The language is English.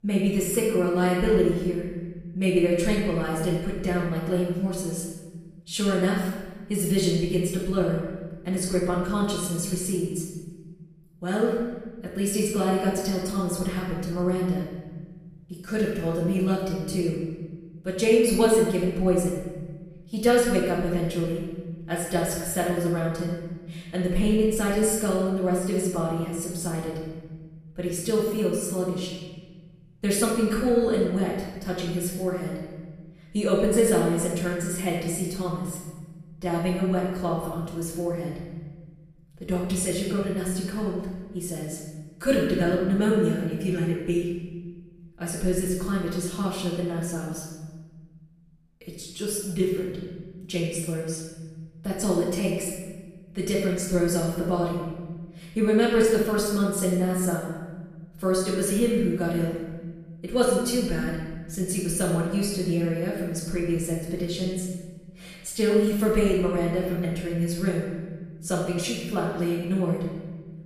Maybe the sick are a liability here. Maybe they're tranquilized and put down like lame horses. Sure enough, his vision begins to blur, and his grip on consciousness recedes. Well, at least he's glad he got to tell Thomas what happened to Miranda. He could have told him he loved him, too. But James wasn't given poison. He does wake up eventually, as dusk settles around him, and the pain inside his skull and the rest of his body has subsided. But he still feels sluggish. There's something cool and wet touching his forehead. He opens his eyes and turns his head to see Thomas, dabbing a wet cloth onto his forehead. The doctor says you've got a nasty cold, he says. Could have developed pneumonia if you'd let it be. I suppose this climate is harsher than Nassau's. It's just different, James slurs. That's all it takes. The difference throws off the body. He remembers the first months in Nassau. First, it was him who got ill. It wasn't too bad. Since he was somewhat used to the area from his previous expeditions. Still, he forbade Miranda from entering his room, something she flatly ignored.